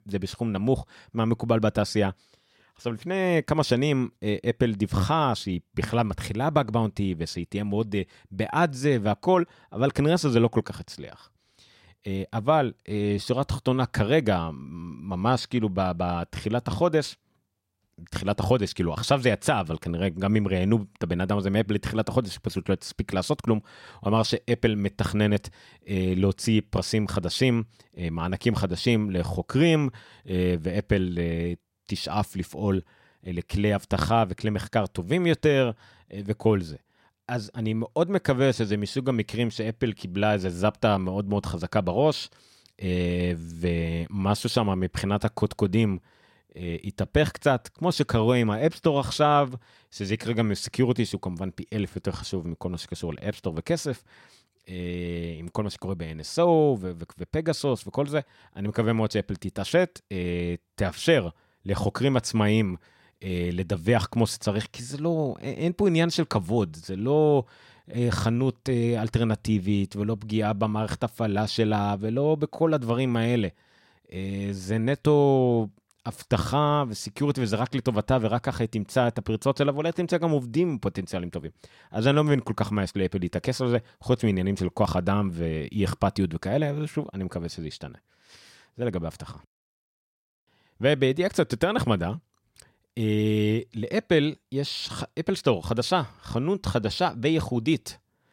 זה בשכום נמוך מהמקובל בתעשייה. עכשיו לפני כמה שנים אה, אפל דיווחה שהיא בכלל מתחילה באג באונטי ושהיא תהיה מאוד אה, בעד זה והכל, אבל כנראה שזה לא כל כך הצליח. אבל שורה התחתונה כרגע, ממש כאילו בתחילת החודש, תחילת החודש, כאילו עכשיו זה יצא, אבל כנראה גם אם ראיינו את הבן אדם הזה מאפל לתחילת החודש, שפשוט לא תספיק לעשות כלום, הוא אמר שאפל מתכננת להוציא פרסים חדשים, מענקים חדשים לחוקרים, ואפל תשאף לפעול לכלי אבטחה וכלי מחקר טובים יותר, וכל זה. אז אני מאוד מקווה שזה מסוג המקרים שאפל קיבלה איזה זפטה מאוד מאוד חזקה בראש, ומשהו שם מבחינת הקודקודים יתהפך קצת, כמו שקרו עם האפסטור עכשיו, שזה יקרה גם עם שהוא כמובן פי אלף יותר חשוב מכל מה שקשור לאפסטור וכסף, עם כל מה שקורה ב-NSO ופגסוס וכל זה, אני מקווה מאוד שאפל תתעשת, תאפשר לחוקרים עצמאים. לדווח כמו שצריך כי זה לא אין פה עניין של כבוד זה לא חנות אלטרנטיבית ולא פגיעה במערכת הפעלה שלה ולא בכל הדברים האלה. זה נטו אבטחה וסיקיורט וזה רק לטובתה ורק ככה היא תמצא את הפרצות שלה ואולי תמצא גם עובדים פוטנציאלים טובים. אז אני לא מבין כל כך מה יש ל-appel להתעכס לי. על זה חוץ מעניינים של כוח אדם ואי אכפתיות וכאלה ושוב אני מקווה שזה ישתנה. זה לגבי אבטחה. ובידיעה קצת יותר נחמדה. Ee, לאפל יש אפל סטור חדשה, חנות חדשה וייחודית